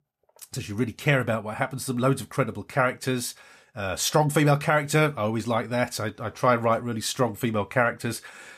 so she really care about what happens to them? Loads of credible characters. Uh, strong female character. I always like that. I, I try and write really strong female characters.